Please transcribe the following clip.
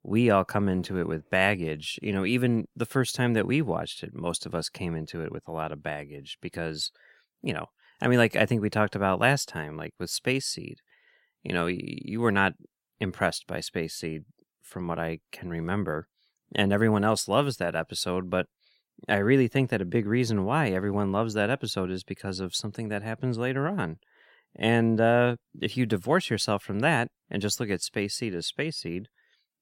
We all come into it with baggage. You know, even the first time that we watched it, most of us came into it with a lot of baggage because, you know, I mean, like I think we talked about last time, like with Space Seed, you know, you were not impressed by Space Seed from what I can remember. And everyone else loves that episode, but I really think that a big reason why everyone loves that episode is because of something that happens later on. And uh, if you divorce yourself from that and just look at Space Seed as Space Seed,